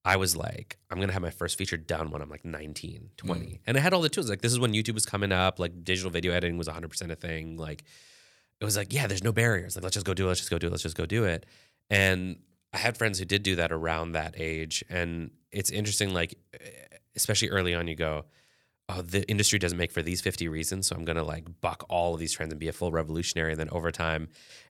i was like i'm gonna have my first feature done when i'm like 19 20 mm. and i had all the tools like this is when youtube was coming up like digital video editing was 100% a thing like it was like yeah there's no barriers like let's just go do it let's just go do it let's just go do it and I had friends who did do that around that age. And it's interesting, like, especially early on, you go, Oh, the industry doesn't make for these 50 reasons. So I'm going to like buck all of these trends and be a full revolutionary. And then over time,